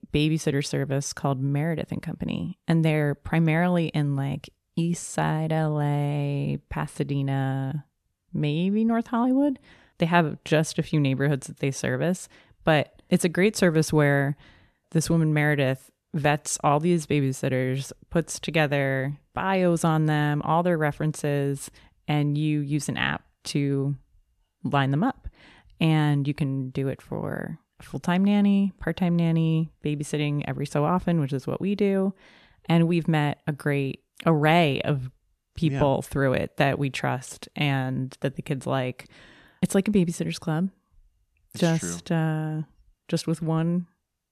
babysitter service called meredith and company and they're primarily in like east side la pasadena maybe north hollywood they have just a few neighborhoods that they service but it's a great service where this woman meredith vets all these babysitters puts together bios on them all their references and you use an app to line them up, and you can do it for a full- time nanny, part time nanny, babysitting every so often, which is what we do. And we've met a great array of people yeah. through it that we trust and that the kids like. It's like a babysitters club it's just uh, just with one